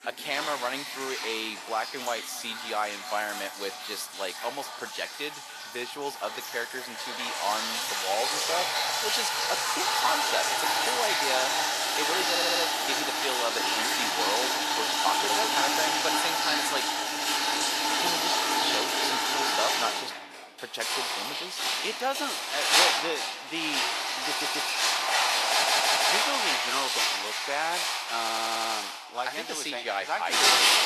A camera running through a black and white CGI environment with just like almost projected visuals of the characters in two D on the walls and stuff, which is a cool concept. It's a cool idea. It really does give you the feel of an empty world, post apocalyptic kind of thing. But at the same time, it's like, can we just show some cool stuff, not just projected images? it doesn't uh, the, the the the this visuals in general don't look bad. Um, like I Andrew think the CGI saying, hides I think it. it. Looks,